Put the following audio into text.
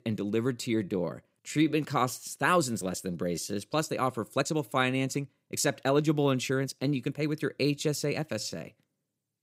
and delivered to your door treatment costs thousands less than braces plus they offer flexible financing accept eligible insurance and you can pay with your hsa fsa